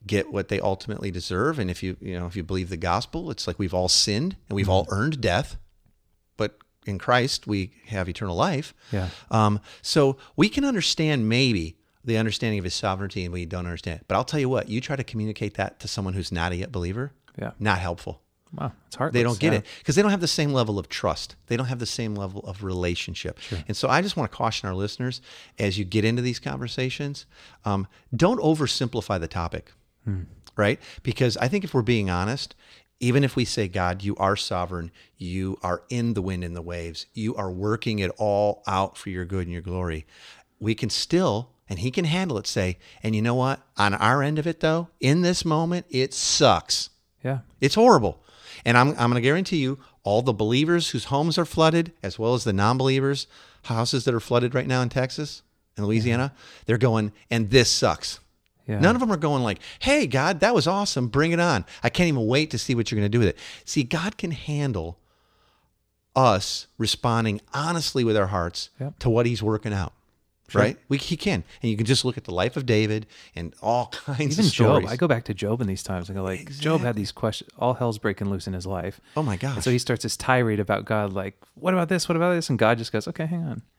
get what they ultimately deserve. And if you, you, know, if you believe the gospel, it's like we've all sinned and we've all earned death, but in Christ, we have eternal life. Yeah. Um, so we can understand maybe the understanding of his sovereignty and we don't understand. It. But I'll tell you what, you try to communicate that to someone who's not a yet believer, yeah. not helpful. Wow, it's hard. They don't get yeah. it because they don't have the same level of trust. They don't have the same level of relationship. Sure. And so I just want to caution our listeners as you get into these conversations, um, don't oversimplify the topic, hmm. right? Because I think if we're being honest, even if we say, God, you are sovereign, you are in the wind and the waves, you are working it all out for your good and your glory, we can still, and He can handle it, say, and you know what? On our end of it, though, in this moment, it sucks. Yeah. It's horrible. And I'm, I'm going to guarantee you, all the believers whose homes are flooded, as well as the non believers' houses that are flooded right now in Texas and Louisiana, yeah. they're going, and this sucks. Yeah. None of them are going, like, hey, God, that was awesome. Bring it on. I can't even wait to see what you're going to do with it. See, God can handle us responding honestly with our hearts yep. to what He's working out. Sure. right we, He can and you can just look at the life of david and all kinds Even of stories. Job. i go back to job in these times i go like exactly. job had these questions all hell's breaking loose in his life oh my god so he starts his tirade about god like what about this what about this and god just goes okay hang on